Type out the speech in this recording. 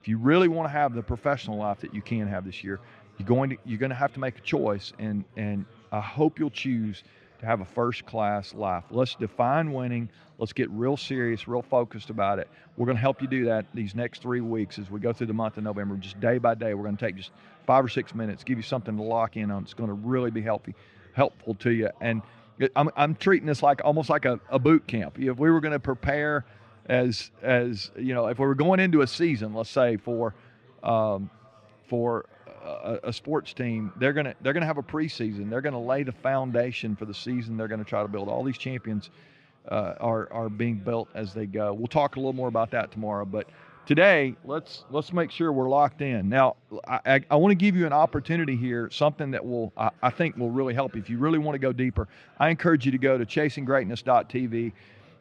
you really want to have the professional life that you can have this year, you're going to you're gonna to have to make a choice and, and I hope you'll choose to have a first-class life, let's define winning. Let's get real serious, real focused about it. We're going to help you do that these next three weeks as we go through the month of November, just day by day. We're going to take just five or six minutes, give you something to lock in on. It's going to really be healthy, helpful to you. And I'm, I'm treating this like almost like a, a boot camp. If we were going to prepare as as you know, if we were going into a season, let's say for. um, for a, a sports team, they're gonna they're gonna have a preseason. They're gonna lay the foundation for the season. They're gonna try to build. All these champions uh, are, are being built as they go. We'll talk a little more about that tomorrow. But today, let's let's make sure we're locked in. Now, I, I, I want to give you an opportunity here. Something that will I, I think will really help if you really want to go deeper. I encourage you to go to chasinggreatness.tv. Uh,